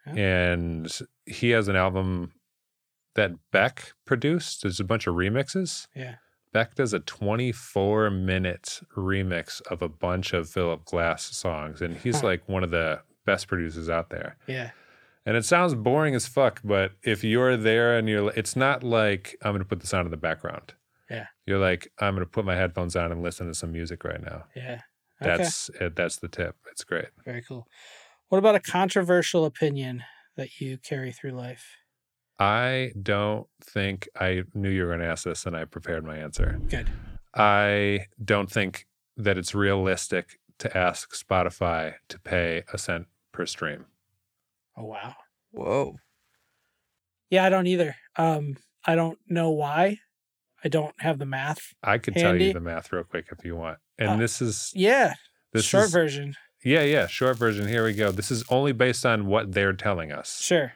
okay. And he has an album that Beck produced. There's a bunch of remixes. Yeah. Beck does a twenty-four minute remix of a bunch of Philip Glass songs. And he's like one of the best producers out there. Yeah. And it sounds boring as fuck, but if you're there and you're it's not like I'm gonna put the sound in the background. Yeah. You're like, I'm gonna put my headphones on and listen to some music right now. Yeah. Okay. That's it. that's the tip. It's great. Very cool. What about a controversial opinion that you carry through life? I don't think I knew you were going to ask this, and I prepared my answer. Good. I don't think that it's realistic to ask Spotify to pay a cent per stream. Oh wow! Whoa! Yeah, I don't either. Um, I don't know why. I don't have the math. I could handy. tell you the math real quick if you want. And uh, this is yeah. the short is, version. Yeah, yeah, short version. Here we go. This is only based on what they're telling us. Sure.